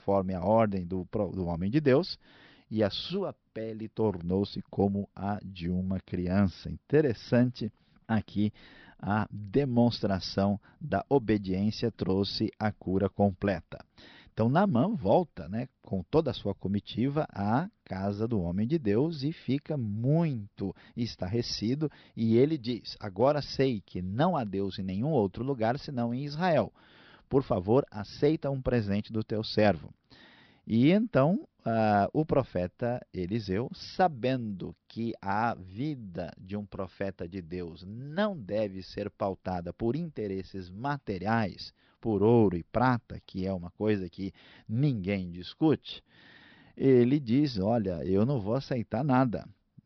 a ordem do, do homem de Deus, e a sua pele tornou-se como a de uma criança. Interessante. Aqui a demonstração da obediência trouxe a cura completa. Então mão volta, né, com toda a sua comitiva, à casa do homem de Deus, e fica muito estarrecido. E ele diz: Agora sei que não há Deus em nenhum outro lugar, senão em Israel. Por favor, aceita um presente do teu servo. E então. Uh, o profeta Eliseu, sabendo que a vida de um profeta de Deus não deve ser pautada por interesses materiais, por ouro e prata, que é uma coisa que ninguém discute, ele diz: Olha, eu não vou aceitar nada.